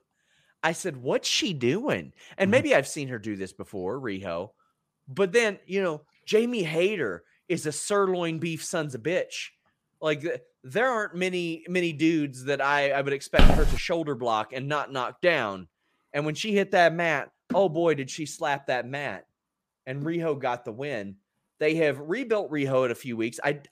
I said, "What's she doing?" And maybe I've seen her do this before, Reho. But then, you know, Jamie Hayter is a sirloin beef son's a bitch. Like there aren't many many dudes that I, I would expect her to shoulder block and not knock down. And when she hit that mat, oh boy, did she slap that mat? And Riho got the win. They have rebuilt Reho in a few weeks. I,